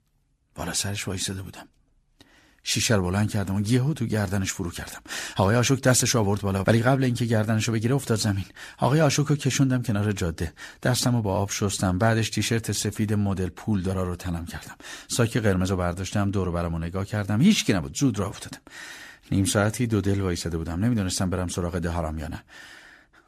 بالا سرش وایستده بودم شیشر بلند کردم و گیهو تو گردنش فرو کردم آقای آشوک دستش آورد بالا ولی قبل اینکه گردنشو بگیره افتاد زمین آقای آشوکو کشوندم کنار جاده دستم با آب شستم بعدش تیشرت سفید مدل پول دارا رو تنم کردم ساک قرمزو برداشتم دور و نگاه کردم هیچکی نبود زود را افتادم نیم ساعتی دو دل وایسده بودم نمیدونستم برم سراغ دهارم یا نه